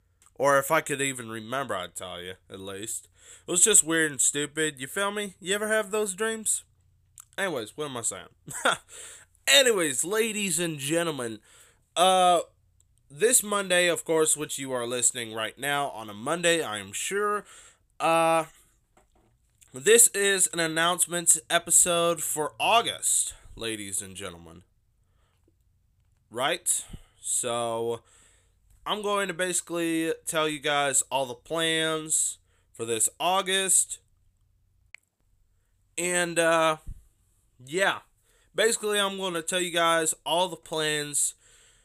or if I could even remember, I'd tell you at least. It was just weird and stupid. You feel me? You ever have those dreams? Anyways, what am I saying? Anyways, ladies and gentlemen, uh. This Monday, of course, which you are listening right now on a Monday, I am sure. Uh, this is an announcements episode for August, ladies and gentlemen. Right? So, I'm going to basically tell you guys all the plans for this August, and uh, yeah, basically, I'm going to tell you guys all the plans